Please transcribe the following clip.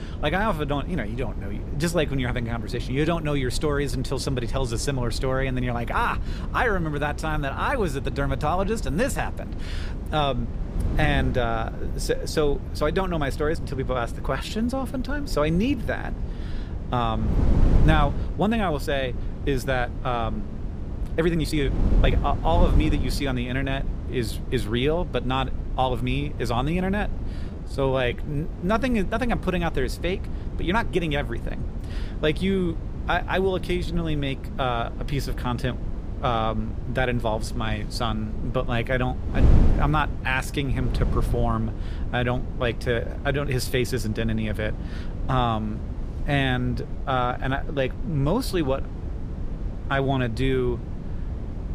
like, I often don't, you know, you don't know, just like when you're having a conversation, you don't know your stories until somebody tells a similar story, and then you're like, ah, I remember that time that I was at the dermatologist and this happened. Um, and uh, so, so I don't know my stories until people ask the questions. Oftentimes, so I need that. Um, now, one thing I will say is that um, everything you see, like all of me that you see on the internet, is is real, but not all of me is on the internet so like nothing nothing i'm putting out there is fake but you're not getting everything like you i, I will occasionally make uh, a piece of content um that involves my son but like i don't I, i'm not asking him to perform i don't like to i don't his face isn't in any of it um and uh and i like mostly what i want to do